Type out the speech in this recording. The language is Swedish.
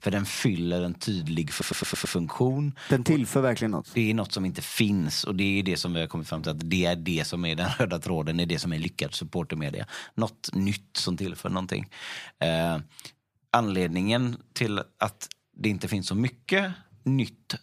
för den fyller en tydlig funktion. Den tillför verkligen något. Det är något som inte finns. och Det är det det det som som fram till att det är det som är vi har kommit den röda tråden Det är det är som är lyckad supportermedia. Något nytt som tillför någonting. Eh, anledningen till att det inte finns så mycket nytt